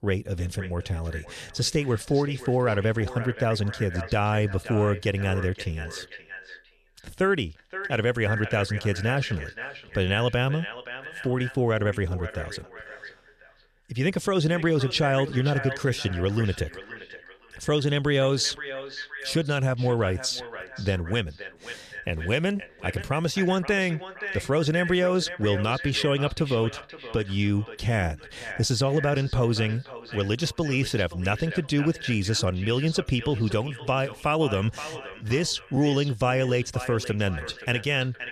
rate of infant mortality. It's a state where 44 out of every 100,000 kids die before getting out of their teens. 30 out of every 100,000 kids nationally. But in Alabama, 44 out of every 100,000. If you think a frozen embryo is a child, you're not a good Christian. You're a lunatic. Frozen embryos should not have more rights than women. And women, I can promise you one thing the frozen embryos will not be showing up to vote. But you can. This is all about imposing religious beliefs that have nothing to do with Jesus on millions of people who don't vi- follow them. This ruling violates the First Amendment. And again,